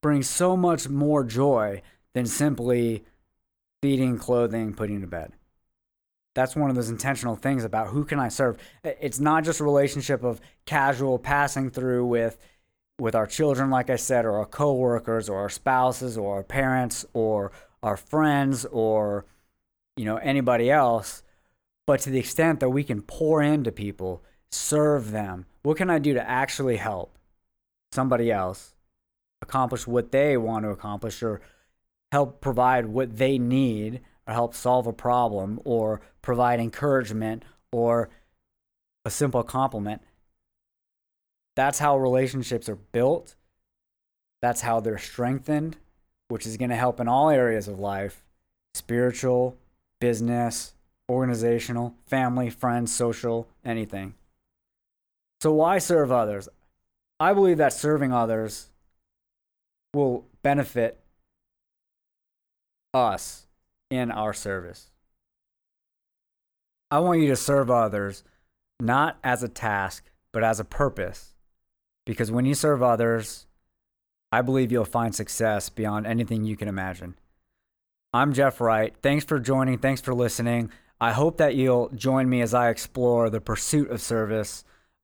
brings so much more joy than simply feeding clothing putting to bed that's one of those intentional things about who can i serve it's not just a relationship of casual passing through with with our children like i said or our coworkers or our spouses or our parents or our friends or you know anybody else but to the extent that we can pour into people serve them what can i do to actually help somebody else Accomplish what they want to accomplish or help provide what they need or help solve a problem or provide encouragement or a simple compliment. That's how relationships are built. That's how they're strengthened, which is going to help in all areas of life spiritual, business, organizational, family, friends, social, anything. So, why serve others? I believe that serving others. Will benefit us in our service. I want you to serve others not as a task, but as a purpose. Because when you serve others, I believe you'll find success beyond anything you can imagine. I'm Jeff Wright. Thanks for joining. Thanks for listening. I hope that you'll join me as I explore the pursuit of service